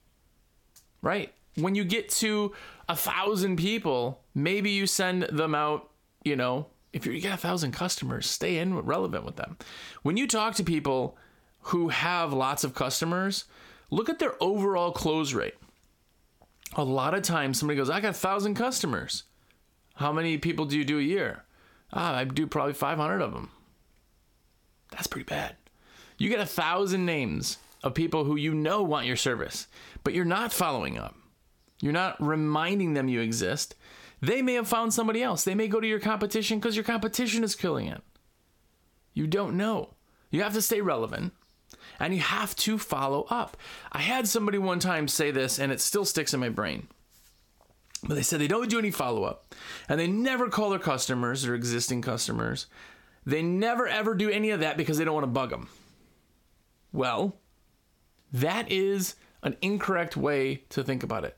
right? When you get to a thousand people, maybe you send them out. You know, if you got a thousand customers, stay in relevant with them. When you talk to people who have lots of customers, look at their overall close rate. A lot of times somebody goes, I got a thousand customers. How many people do you do a year? Ah, I do probably 500 of them. That's pretty bad. You get a thousand names of people who you know want your service, but you're not following up. You're not reminding them you exist. They may have found somebody else. They may go to your competition cuz your competition is killing it. You don't know. You have to stay relevant and you have to follow up. I had somebody one time say this and it still sticks in my brain. But they said they don't do any follow up and they never call their customers or existing customers. They never ever do any of that because they don't want to bug them. Well, that is an incorrect way to think about it.